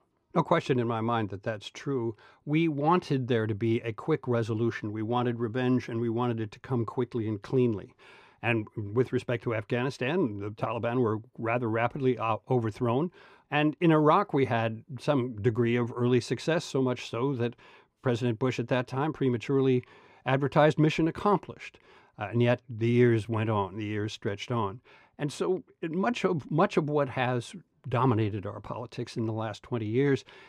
No question in my mind that that's true. We wanted there to be a quick resolution. We wanted revenge and we wanted it to come quickly and cleanly. And with respect to Afghanistan, the Taliban were rather rapidly uh, overthrown, and in Iraq we had some degree of early success so much so that President Bush at that time prematurely advertised mission accomplished uh, and yet the years went on the years stretched on and so much of, much of what has dominated our politics in the last 20 years